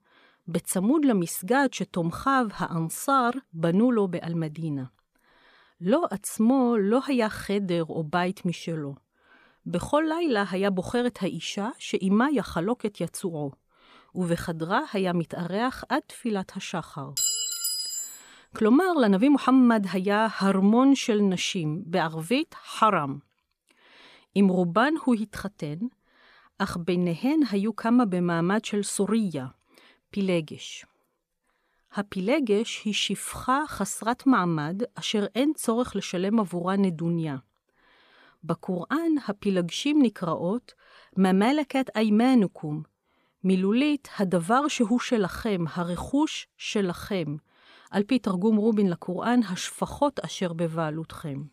בצמוד למסגד שתומכיו, האנסר, בנו לו באלמדינה. לו לא עצמו לא היה חדר או בית משלו. בכל לילה היה בוחר את האישה שעימה יחלוק את יצורו, ובחדרה היה מתארח עד תפילת השחר. כלומר, לנביא מוחמד היה הרמון של נשים, בערבית חרם. עם רובן הוא התחתן, אך ביניהן היו קמה במעמד של סוריה, פילגש. הפילגש היא שפחה חסרת מעמד, אשר אין צורך לשלם עבורה נדוניה. בקוראן הפילגשים נקראות ממלקת איימאנכם, מילולית הדבר שהוא שלכם, הרכוש שלכם, על פי תרגום רובין לקוראן, השפחות אשר בבעלותכם.